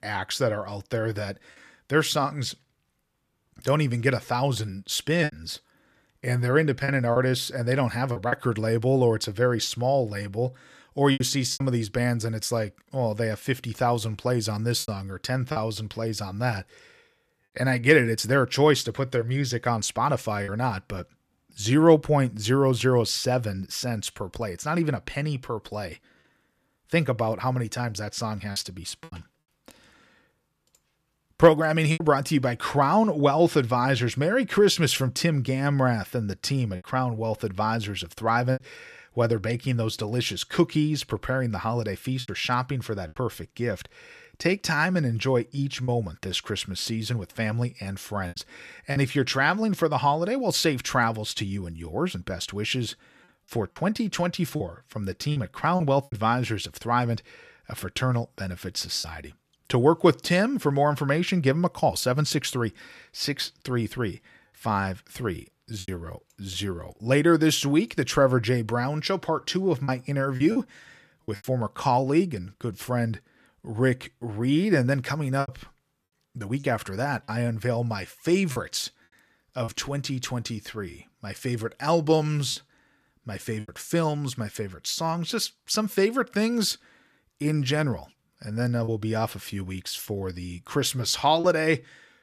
acts that are out there that their songs. Don't even get a thousand spins. And they're independent artists and they don't have a record label or it's a very small label. Or you see some of these bands and it's like, oh, they have 50,000 plays on this song or 10,000 plays on that. And I get it. It's their choice to put their music on Spotify or not. But 0.007 cents per play. It's not even a penny per play. Think about how many times that song has to be spun. Programming here brought to you by Crown Wealth Advisors. Merry Christmas from Tim Gamrath and the team at Crown Wealth Advisors of Thrivent. Whether baking those delicious cookies, preparing the holiday feast or shopping for that perfect gift, take time and enjoy each moment this Christmas season with family and friends. And if you're traveling for the holiday, we'll save travels to you and yours and best wishes for 2024 from the team at Crown Wealth Advisors of Thrivent, a fraternal benefit society. To work with Tim for more information, give him a call, 763 633 5300. Later this week, The Trevor J. Brown Show, part two of my interview with former colleague and good friend Rick Reed. And then coming up the week after that, I unveil my favorites of 2023 my favorite albums, my favorite films, my favorite songs, just some favorite things in general. And then we'll be off a few weeks for the Christmas holiday.